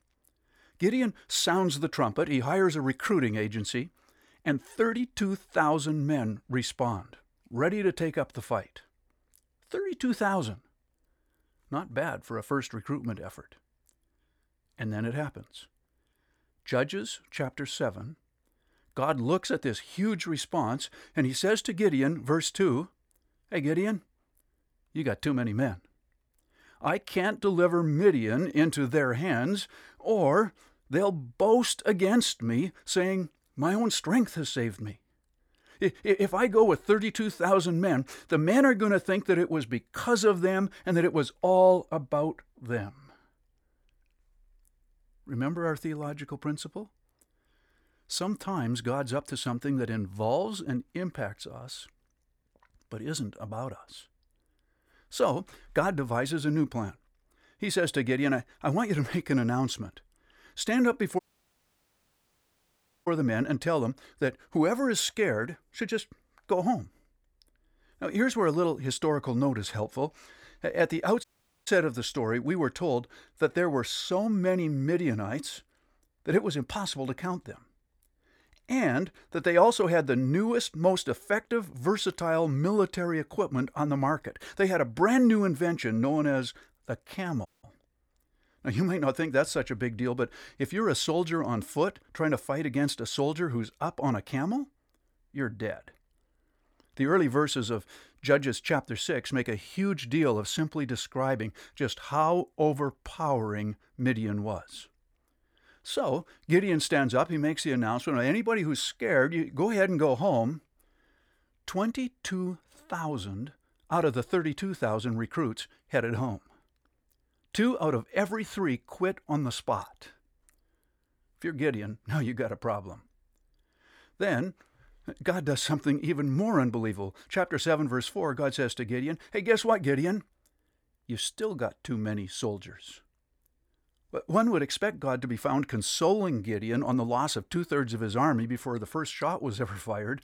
Gideon sounds the trumpet, he hires a recruiting agency, and 32,000 men respond, ready to take up the fight. 32,000! Not bad for a first recruitment effort. And then it happens. Judges chapter 7. God looks at this huge response, and he says to Gideon, verse 2, Hey, Gideon, you got too many men. I can't deliver Midian into their hands, or they'll boast against me, saying, My own strength has saved me. If I go with 32,000 men, the men are going to think that it was because of them and that it was all about them. Remember our theological principle? Sometimes God's up to something that involves and impacts us, but isn't about us. So God devises a new plan. He says to Gideon, I, I want you to make an announcement. Stand up before the men and tell them that whoever is scared should just go home. Now, here's where a little historical note is helpful. At the outset of the story, we were told that there were so many Midianites that it was impossible to count them and that they also had the newest most effective versatile military equipment on the market they had a brand new invention known as the camel now you might not think that's such a big deal but if you're a soldier on foot trying to fight against a soldier who's up on a camel you're dead the early verses of judges chapter 6 make a huge deal of simply describing just how overpowering midian was so Gideon stands up, he makes the announcement, anybody who's scared, you go ahead and go home. 22,000 out of the 32,000 recruits headed home. Two out of every three quit on the spot. If you're Gideon, now you've got a problem. Then God does something even more unbelievable. Chapter 7, verse 4 God says to Gideon, hey, guess what, Gideon? You've still got too many soldiers. One would expect God to be found consoling Gideon on the loss of two-thirds of his army before the first shot was ever fired.